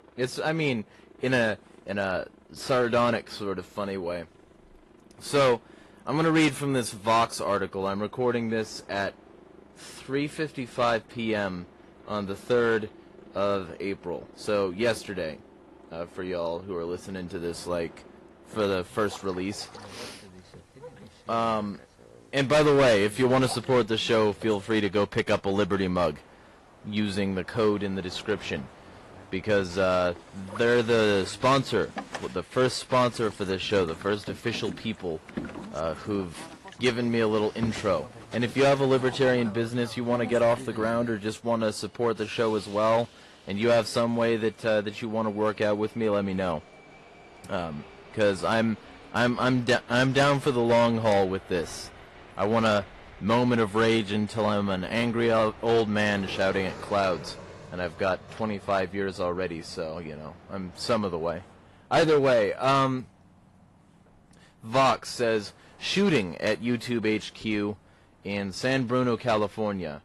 It's I mean in a in a sardonic sort of funny way. So I'm gonna read from this Vox article. I'm recording this at three fifty-five p.m. on the third of April. So yesterday, uh, for y'all who are listening to this, like for the first release, um. And by the way, if you want to support the show, feel free to go pick up a Liberty Mug using the code in the description because uh, they're the sponsor, the first sponsor for this show, the first official people uh, who've given me a little intro. And if you have a libertarian business you want to get off the ground or just want to support the show as well, and you have some way that, uh, that you want to work out with me, let me know. Because um, I'm, I'm, I'm, da- I'm down for the long haul with this. I want a moment of rage until I'm an angry old man shouting at clouds. And I've got 25 years already, so, you know, I'm some of the way. Either way, um, Vox says shooting at YouTube HQ in San Bruno, California.